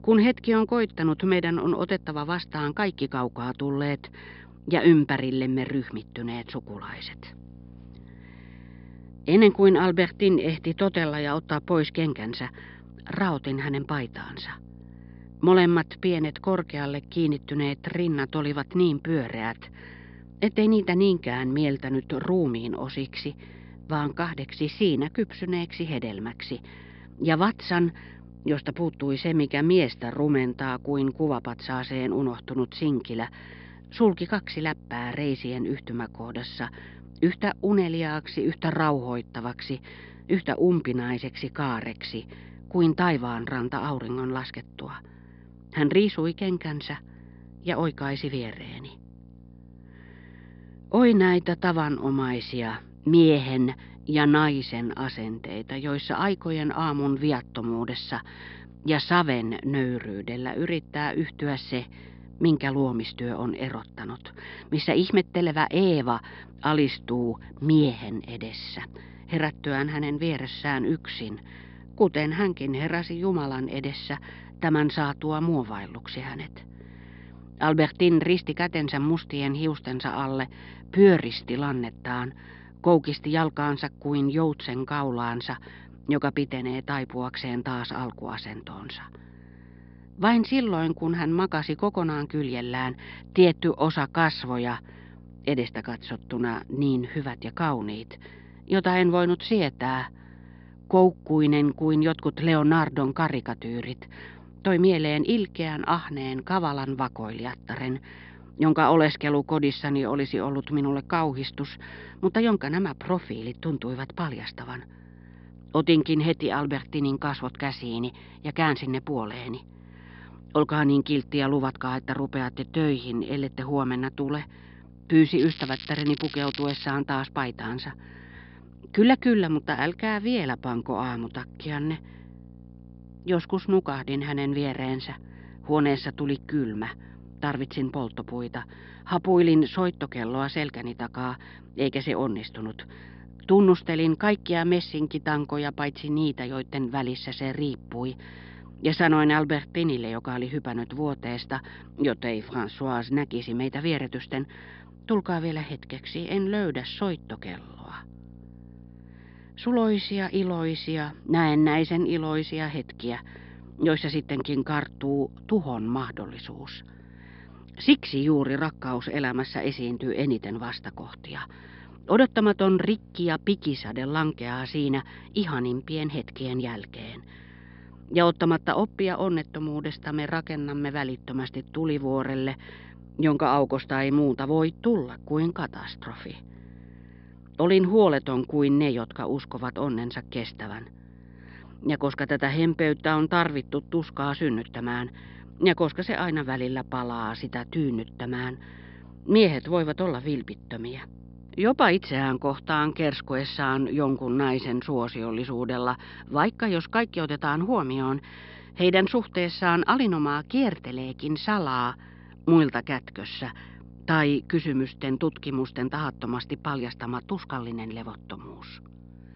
Kun hetki on koittanut, meidän on otettava vastaan kaikki kaukaa tulleet ja ympärillemme ryhmittyneet sukulaiset. Ennen kuin Albertin ehti totella ja ottaa pois kenkänsä, raotin hänen paitaansa. Molemmat pienet korkealle kiinnittyneet rinnat olivat niin pyöreät, ettei niitä niinkään mieltänyt ruumiin osiksi, vaan kahdeksi siinä kypsyneeksi hedelmäksi. Ja vatsan, josta puuttui se, mikä miestä rumentaa kuin kuvapatsaaseen unohtunut sinkilä, sulki kaksi läppää reisien yhtymäkohdassa yhtä uneliaaksi, yhtä rauhoittavaksi, yhtä umpinaiseksi kaareksi kuin taivaan ranta auringon laskettua. Hän riisui kenkänsä ja oikaisi viereeni. Oi näitä tavanomaisia miehen ja naisen asenteita, joissa aikojen aamun viattomuudessa ja saven nöyryydellä yrittää yhtyä se, minkä luomistyö on erottanut, missä ihmettelevä Eeva alistuu miehen edessä, herättyään hänen vieressään yksin, kuten hänkin heräsi Jumalan edessä, tämän saatua muovailluksi hänet. Albertin risti kätensä mustien hiustensa alle, pyöristi lannettaan, koukisti jalkaansa kuin joutsen kaulaansa, joka pitenee taipuakseen taas alkuasentoonsa. Vain silloin, kun hän makasi kokonaan kyljellään tietty osa kasvoja, edestä katsottuna niin hyvät ja kauniit, jota en voinut sietää, koukkuinen kuin jotkut Leonardon karikatyyrit, Toi mieleen ilkeän ahneen, kavalan vakoilijattaren, jonka oleskelu kodissani olisi ollut minulle kauhistus, mutta jonka nämä profiilit tuntuivat paljastavan. Otinkin heti Albertinin kasvot käsiini ja käänsin ne puoleeni. Olkaa niin kilttiä luvatkaa, että rupeatte töihin, ellette huomenna tule, pyysi ystävättäreni pukeutuessaan taas paitaansa. Kyllä, kyllä, mutta älkää vielä panko aamutakkianne. Joskus nukahdin hänen viereensä. Huoneessa tuli kylmä. Tarvitsin polttopuita. Hapuilin soittokelloa selkäni takaa, eikä se onnistunut. Tunnustelin kaikkia messinkitankoja, paitsi niitä, joiden välissä se riippui. Ja sanoin Albertinille, joka oli hypännyt vuoteesta, jotta ei Françoise näkisi meitä vieretysten, tulkaa vielä hetkeksi, en löydä soittokelloa. Suloisia, iloisia, näennäisen iloisia hetkiä, joissa sittenkin karttuu tuhon mahdollisuus. Siksi juuri rakkaus elämässä esiintyy eniten vastakohtia. Odottamaton rikki ja pikisade lankeaa siinä ihanimpien hetkien jälkeen. Ja ottamatta oppia onnettomuudesta me rakennamme välittömästi tulivuorelle, jonka aukosta ei muuta voi tulla kuin katastrofi. Olin huoleton kuin ne, jotka uskovat onnensa kestävän. Ja koska tätä hempeyttä on tarvittu tuskaa synnyttämään ja koska se aina välillä palaa sitä tyynnyttämään, miehet voivat olla vilpittömiä. Jopa itseään kohtaan kerskoessaan jonkun naisen suosiollisuudella, vaikka jos kaikki otetaan huomioon, heidän suhteessaan alinomaa kierteleekin salaa muilta kätkössä tai kysymysten tutkimusten tahattomasti paljastama tuskallinen levottomuus.